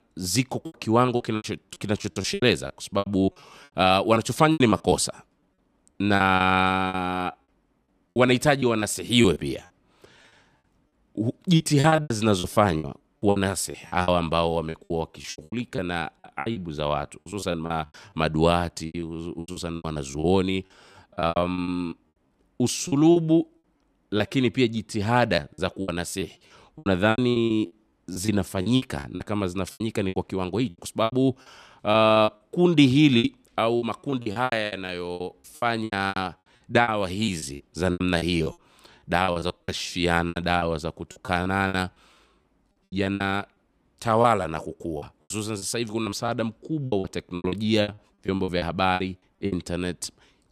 ziko kwa kiwango kinachotosheleza kina kwa sababu uh, wanachofanya ni makosa na wanahitaji wanasihiwe pia jitihada zinazofanywa kuwa nasihi hawa ambao wamekuwa wakishughulika na aibu za watu hususan maduati hususan wanazuoni um, usulubu lakini pia jitihada za kuwanasihi unadhani zinafanyika na kama zinafanyika ni kwa kiwango hicho kwa sababu uh, kundi hili au makundi haya yanayofanya dawa hizi za namna hiyo dawa za kukashifiana dawa za kutukanana yanatawala na kukua hususan sasa hivi kuna msaada mkubwa wa teknolojia vyombo vya habari habarint